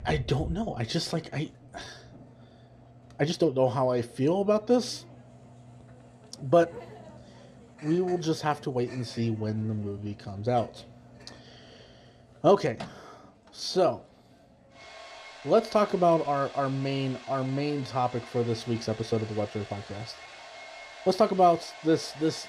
I don't know. I just like I I just don't know how I feel about this but we will just have to wait and see when the movie comes out okay so let's talk about our our main our main topic for this week's episode of the websters podcast let's talk about this this